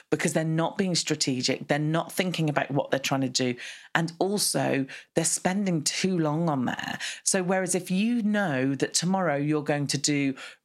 because they're not being strategic. They're not thinking about what they're trying to do. And also, they're spending too long on there. So, whereas if you know that tomorrow you're going to do